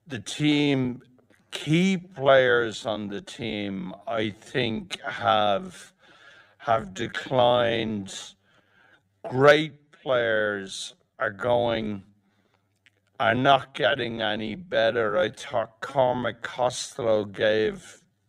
the team key players on the team, I think, have have declined. Great players are going. Are not getting any better. I thought Cormac Costello gave